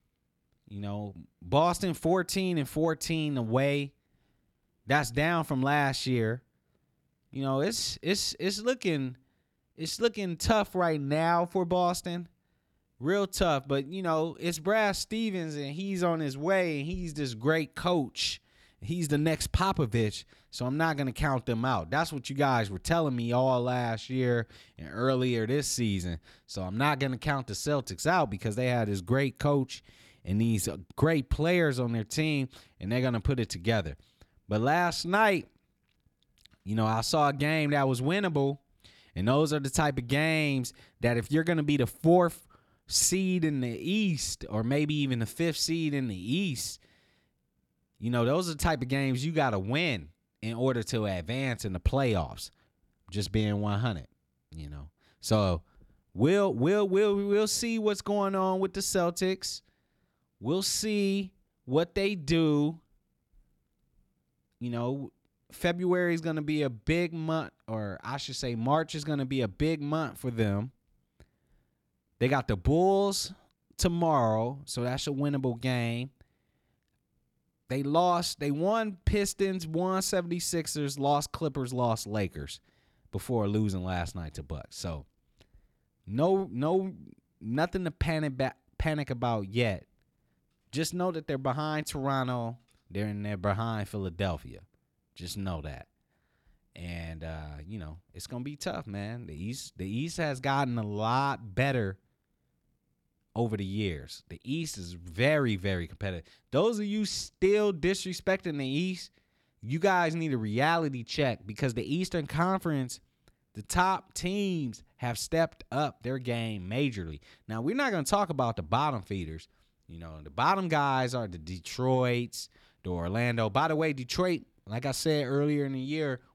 You know, Boston 14 and 14 away. That's down from last year. You know, it's it's it's looking it's looking tough right now for Boston. Real tough, but you know, it's Brad Stevens and he's on his way and he's this great coach. He's the next Popovich, so I'm not going to count them out. That's what you guys were telling me all last year and earlier this season. So I'm not going to count the Celtics out because they had this great coach and these great players on their team, and they're going to put it together. But last night, you know, I saw a game that was winnable, and those are the type of games that if you're going to be the fourth seed in the East, or maybe even the fifth seed in the East, you know those are the type of games you got to win in order to advance in the playoffs. Just being 100, you know. So we'll we'll we'll we'll see what's going on with the Celtics. We'll see what they do. You know, February is going to be a big month, or I should say, March is going to be a big month for them. They got the Bulls tomorrow, so that's a winnable game. They lost, they won. Pistons won, 76ers lost, Clippers lost, Lakers before losing last night to Bucks. So, no no nothing to panic ba- panic about yet. Just know that they're behind Toronto, they're in there behind Philadelphia. Just know that. And uh, you know, it's going to be tough, man. The East the East has gotten a lot better. Over the years, the East is very, very competitive. Those of you still disrespecting the East, you guys need a reality check because the Eastern Conference, the top teams have stepped up their game majorly. Now, we're not going to talk about the bottom feeders. You know, the bottom guys are the Detroit's, the Orlando. By the way, Detroit, like I said earlier in the year,